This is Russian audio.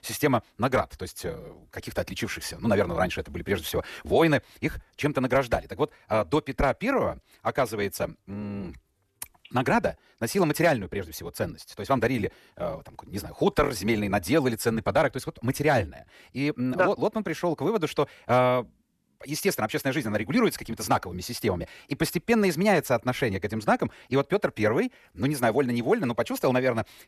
система наград то есть каких то отличившихся ну наверное раньше это были прежде всего войны их чем то награждали так вот до петра первого оказывается награда носила материальную прежде всего ценность. То есть вам дарили, э, там, не знаю, хутор, земельный надел или ценный подарок. То есть вот материальное. И да. Лотман пришел к выводу, что э, естественно, общественная жизнь, она регулируется какими-то знаковыми системами, и постепенно изменяется отношение к этим знакам. И вот Петр Первый ну, не знаю, вольно, невольно, но почувствовал,